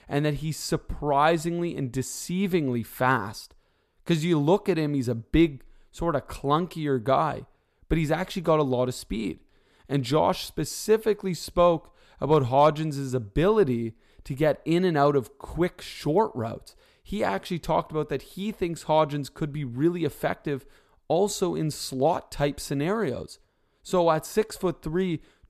and that he's surprisingly and deceivingly fast. Because you look at him, he's a big, sort of clunkier guy, but he's actually got a lot of speed. And Josh specifically spoke about Hodgins' ability. To get in and out of quick short routes. He actually talked about that he thinks Hodgins could be really effective also in slot type scenarios. So at 6'3,